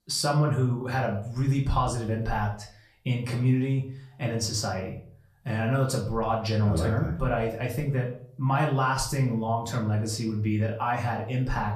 someone who had a really positive impact in community and in society and i know that's a broad general I term like but I, I think that my lasting long-term legacy would be that i had